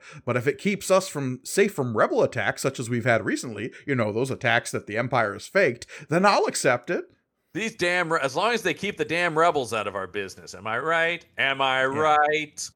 but if it keeps us from safe from rebel attacks such as we've had recently you know those attacks that the empire has faked then i'll accept it these damn re- as long as they keep the damn rebels out of our business am i right am i right mm. i'm